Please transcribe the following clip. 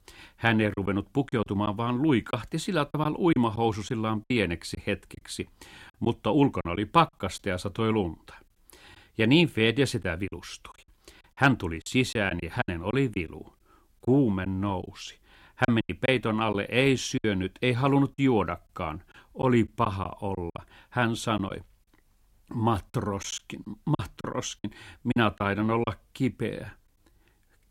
Hän ei ruvennut pukeutumaan, vaan luikahti sillä tavalla uimahoususillaan pieneksi hetkeksi, mutta ulkona oli pakkasta ja satoi lunta. Ja niin sitä vilustui. Hän tuli sisään ja hänen oli vilu. Kuumen nousi. Hän meni peiton alle, ei syönyt, ei halunnut juodakkaan. Oli paha olla. Hän sanoi, Matroskin, matroskin, minä taidan olla kipeä.